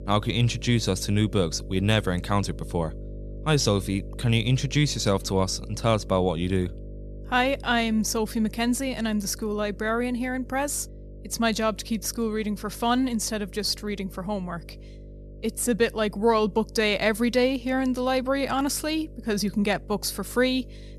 and how it can introduce us to new books we had never encountered before. Hi Sophie, can you introduce yourself to us and tell us about what you do? Hi, I'm Sophie McKenzie and I'm the school librarian here in Pres. It's my job to keep school reading for fun instead of just reading for homework. It's a bit like World Book Day every day here in the library, honestly, because you can get books for free.